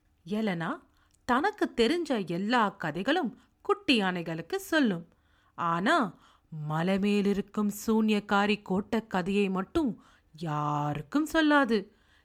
Helena தனக்கு தெரிஞ்ச எல்லா கதைகளும் குட்டி யானைகளுக்கு சொல்லும் ஆனா மலை மேலிருக்கும் இருக்கும் சூன்யக்காரி கோட்டை கதையை மட்டும் யாருக்கும் சொல்லாது